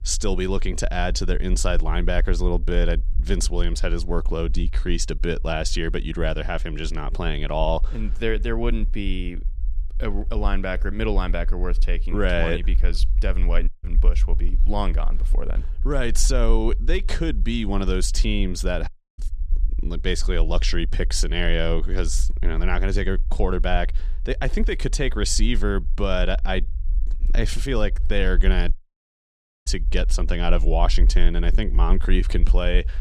still be looking to add to their inside linebackers a little bit. I, Vince Williams had his workload decreased a bit last year, but you'd rather have him just not playing at all, and there there wouldn't be. A, a linebacker, a middle linebacker, worth taking right. 20 because Devin White and Devin Bush will be long gone before then. Right. So they could be one of those teams that like basically a luxury pick scenario because you know they're not going to take a quarterback. They, I think they could take receiver, but I, I feel like they're going to to get something out of Washington, and I think Moncrief can play.